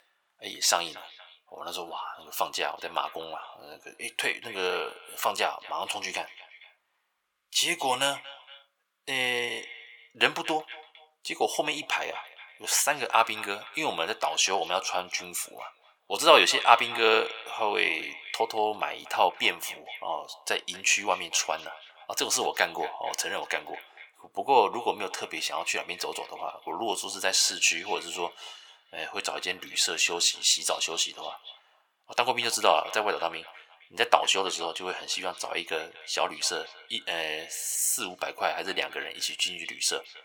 》哎也上映了。我那时候哇，那个放假我在马宫啊，那个哎退、欸、那个放假马上冲去看。结果呢，呃、欸、人不多。结果后面一排啊有三个阿兵哥，因为我们在倒休，我们要穿军服嘛。我知道有些阿兵哥会偷偷买一套便服哦，在营区外面穿呢、啊。啊，这种事我干过、啊，我承认我干过。不过，如果没有特别想要去哪边走走的话，我如果说是在市区，或者是说，呃、欸，会找一间旅社休息、洗澡休息的话，我当过兵就知道了，在外岛当兵，你在倒休的时候，就会很希望找一个小旅社，一呃四五百块，还是两个人一起进去旅社